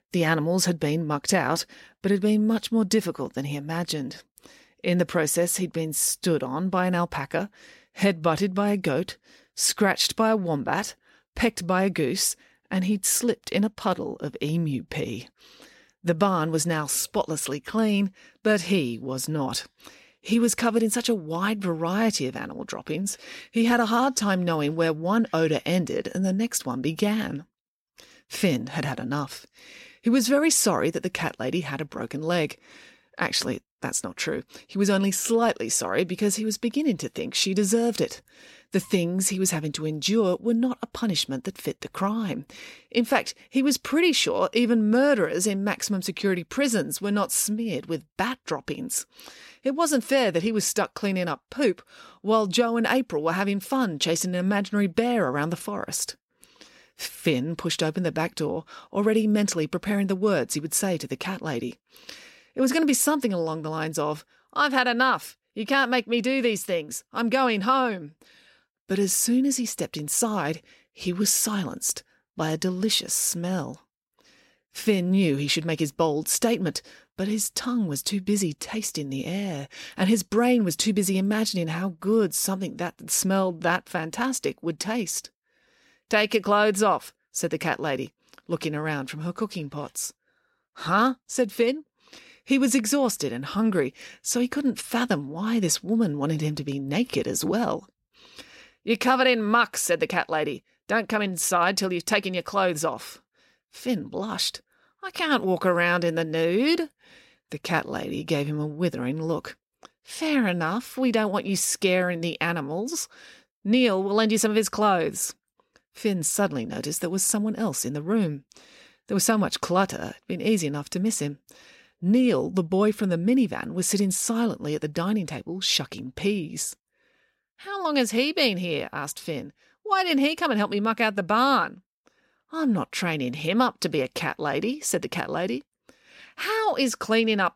The animals had been mucked out, but it had been much more difficult than he imagined. In the process, he'd been stood on by an alpaca, head butted by a goat, scratched by a wombat, pecked by a goose, and he'd slipped in a puddle of emu pee. The barn was now spotlessly clean, but he was not. He was covered in such a wide variety of animal droppings, he had a hard time knowing where one odour ended and the next one began. Finn had had enough. He was very sorry that the cat lady had a broken leg. Actually, that's not true. He was only slightly sorry because he was beginning to think she deserved it. The things he was having to endure were not a punishment that fit the crime. In fact, he was pretty sure even murderers in maximum security prisons were not smeared with bat droppings. It wasn't fair that he was stuck cleaning up poop while Joe and April were having fun chasing an imaginary bear around the forest. Finn pushed open the back door, already mentally preparing the words he would say to the cat lady. It was going to be something along the lines of, I've had enough. You can't make me do these things. I'm going home. But as soon as he stepped inside, he was silenced by a delicious smell. Finn knew he should make his bold statement, but his tongue was too busy tasting the air, and his brain was too busy imagining how good something that smelled that fantastic would taste. Take your clothes off, said the cat lady, looking around from her cooking pots. Huh? said Finn. He was exhausted and hungry, so he couldn't fathom why this woman wanted him to be naked as well. You're covered in muck, said the cat lady. Don't come inside till you've taken your clothes off. Finn blushed. I can't walk around in the nude. The cat lady gave him a withering look. Fair enough. We don't want you scaring the animals. Neil will lend you some of his clothes. Finn suddenly noticed there was someone else in the room. There was so much clutter, it had been easy enough to miss him. Neil, the boy from the minivan, was sitting silently at the dining table shucking peas. How long has he been here? asked Finn. Why didn't he come and help me muck out the barn? I'm not training him up to be a cat lady, said the cat lady. How is cleaning up